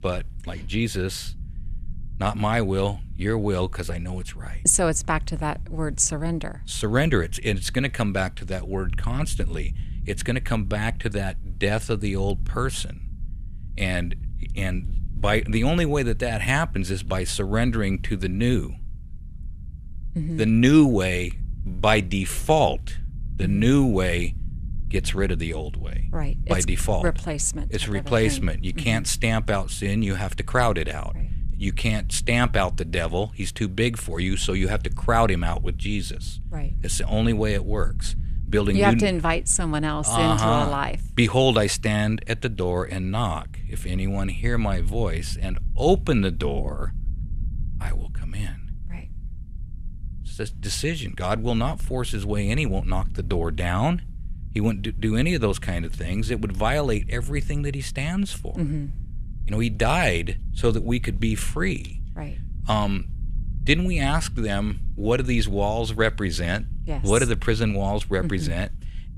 but like Jesus, not my will, Your will, because I know it's right. So it's back to that word surrender. Surrender. It's it's going to come back to that word constantly. It's going to come back to that death of the old person, and and by the only way that that happens is by surrendering to the new. Mm-hmm. The new way, by default, the new way, gets rid of the old way. Right by it's default, replacement. It's replacement. You mm-hmm. can't stamp out sin; you have to crowd it out. Right. You can't stamp out the devil; he's too big for you. So you have to crowd him out with Jesus. Right. It's the only way it works. Building. You new have to n- invite someone else uh-huh. into a life. Behold, I stand at the door and knock. If anyone hear my voice and open the door, I will come in. Decision. God will not force his way in. He won't knock the door down. He wouldn't do, do any of those kind of things. It would violate everything that he stands for. Mm-hmm. You know, he died so that we could be free. Right. Um, didn't we ask them, what do these walls represent? Yes. What do the prison walls represent? Mm-hmm.